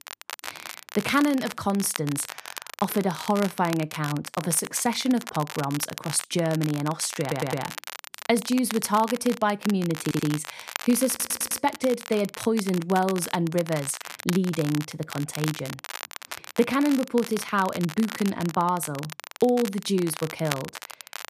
The Canon of Constance offered a horrifying account of a succession of pogroms across Germany and Austria. As Jews were targeted by communities who suspected they had poisoned wells and rivers, leading to the contagion. The canon reported how in Buchen and Basel, all the Jews were killed,